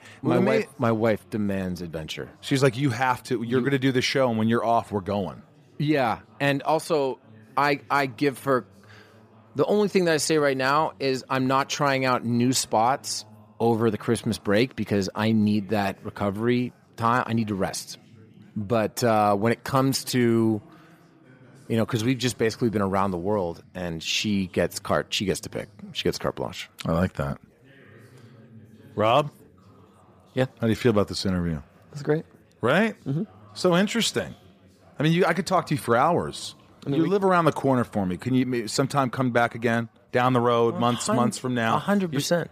I, my, with me, wife, my wife demands adventure. She's like, you have to you're you, gonna do the show, and when you're off, we're going. Yeah. And also I I give her the only thing that I say right now is I'm not trying out new spots over the Christmas break because I need that recovery time. I need to rest. But uh, when it comes to you know, because we've just basically been around the world, and she gets cart. She gets to pick. She gets carte blanche. I like that, yeah. Rob. Yeah, how do you feel about this interview? That's great, right? Mm-hmm. So interesting. I mean, you I could talk to you for hours. I mean, you we, live around the corner for me. Can you maybe sometime come back again down the road, months, months from now? hundred percent.